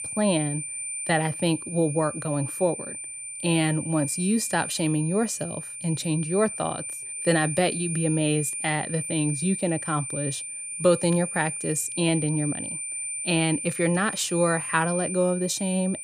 plan that I think will work going forward. And once you stop shaming yourself and change your thoughts then I bet you'd be amazed at the things you can accomplish both in your practice and in your money. And if you're not sure how to let go of the shame